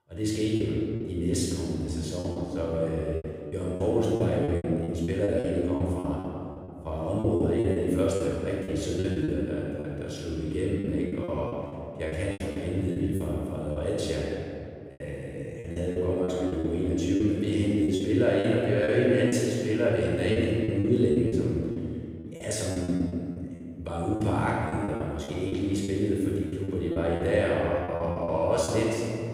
Og det skete jo de næstkommende sæsoner. Så øh, Bjørn Poulsen var jo en, en, spiller, der egentlig kom fra fra området, en af de første rigtige sønderjyder, der, der, der slog igennem, ikke? Og Jørgen Kanstrup hentede vi fra Deretscher. Han havde jo godt nok spillet uge 21, men vi hentede spillere ind, og det var jo egentlig altid spillere, vi hentede ind, enten udlændinge, som ja, som var upaagtede og måske ikke lige spillede for de klubber, de var i der. Og, og, og også lidt